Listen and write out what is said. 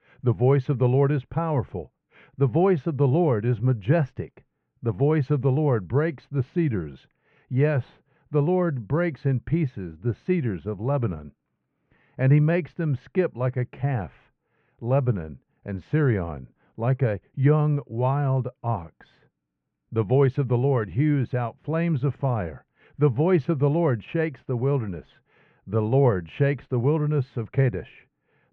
The voice of the Lord is powerful, the voice of the Lord is majestic, the voice of the Lord breaks the cedars. Yes, the Lord breaks in pieces the cedars of Lebanon, and he makes them skip like a calf, Lebanon and Syrian, like a young wild ox. The voice of the Lord hews out flames of fire. The voice of the Lord shakes the wilderness. The Lord shakes the wilderness of Kadesh.